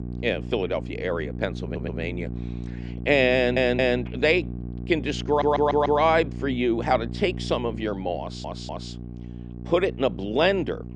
yeah, Philadelphia area, Pennsylvania. And they can describe for you how to take some of your moss, put it in a blender